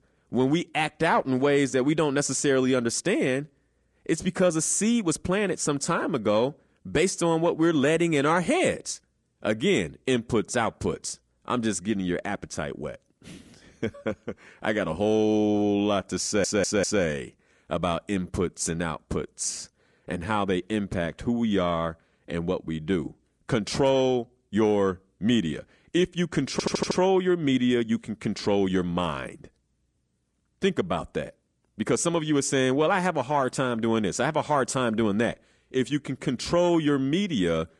when we act out in ways that we don't necessarily understand it's because a seed was planted some time ago based on what we're letting in our heads. Again, inputs, outputs. I'm just getting your appetite wet. I got a whole lot to say about inputs and outputs and how they impact who we are and what we do. Control your media. If you control your media, you can control your mind. Think about that. Because some of you are saying, Well, I have a hard time doing this. I have a hard time doing that. If you can control your media,